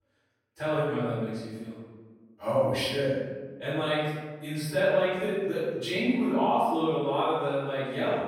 tell him how that makes you feel oh shit and like instead like that the jamie would offload a lot of the like